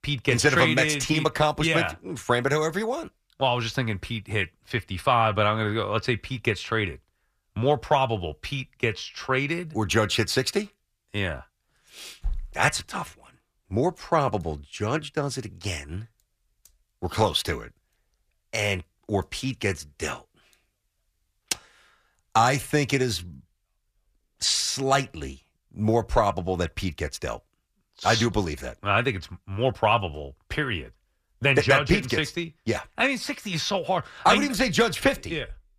Pete gets instead traded, of a Mets team he, accomplishment. Yeah. Frame it however you want. Well, I was just thinking Pete hit fifty five, but I'm gonna go. Let's say Pete gets traded. More probable, Pete gets traded. Or Judge hit sixty. Yeah, that's a tough one. More probable, judge does it again. We're close to it, and or Pete gets dealt. I think it is slightly more probable that Pete gets dealt. I do believe that. I think it's more probable, period, than Th- judge sixty. Yeah, I mean sixty is so hard. I, I would kn- even say judge fifty. F- yeah,